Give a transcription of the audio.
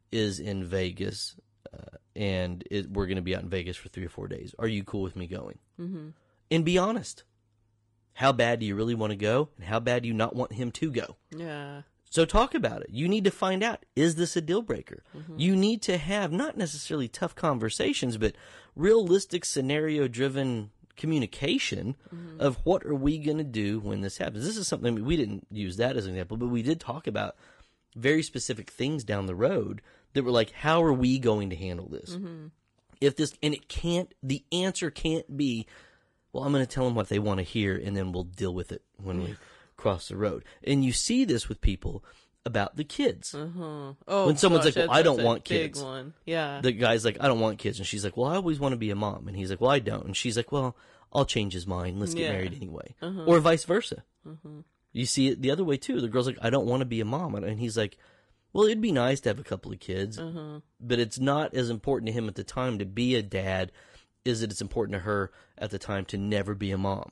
is in Vegas. Uh, and it, we're going to be out in Vegas for three or four days. Are you cool with me going? Mm-hmm. And be honest. How bad do you really want to go? And how bad do you not want him to go? Yeah. So talk about it. You need to find out is this a deal breaker? Mm -hmm. You need to have not necessarily tough conversations, but realistic scenario driven communication Mm -hmm. of what are we going to do when this happens? This is something we didn't use that as an example, but we did talk about very specific things down the road that were like, how are we going to handle this? Mm -hmm. If this, and it can't, the answer can't be, well, I'm going to tell them what they want to hear and then we'll deal with it when mm-hmm. we cross the road. And you see this with people about the kids. Uh-huh. Oh, when someone's gosh, like, well, I don't want kids. Yeah. The guy's like, I don't want kids. And she's like, Well, I always want to be a mom. And he's like, Well, I don't. And she's like, Well, I'll change his mind. Let's yeah. get married anyway. Uh-huh. Or vice versa. Uh-huh. You see it the other way too. The girl's like, I don't want to be a mom. And he's like, Well, it'd be nice to have a couple of kids, uh-huh. but it's not as important to him at the time to be a dad. Is that it's important to her at the time to never be a mom. Uh-huh.